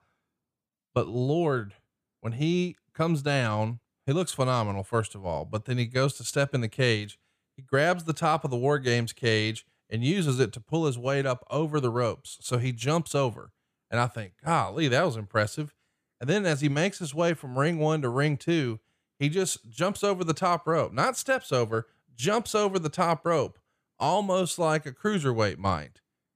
But Lord, when he comes down, he looks phenomenal, first of all. But then he goes to step in the cage. He grabs the top of the war games cage and uses it to pull his weight up over the ropes. So he jumps over and I think, golly, that was impressive. And then as he makes his way from ring one to ring two, he just jumps over the top rope, not steps over, jumps over the top rope, almost like a cruiserweight mind.